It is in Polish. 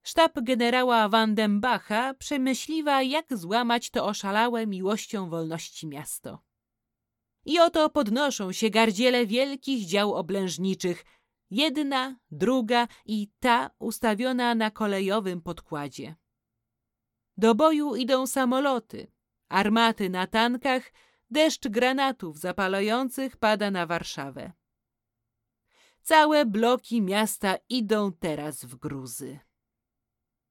Sztab generała Van den Bacha przemyśliwa jak złamać to oszalałe miłością wolności miasto. I oto podnoszą się gardziele wielkich dział oblężniczych, jedna, druga i ta ustawiona na kolejowym podkładzie. Do boju idą samoloty, armaty na tankach, deszcz granatów zapalających pada na Warszawę. Całe bloki miasta idą teraz w gruzy.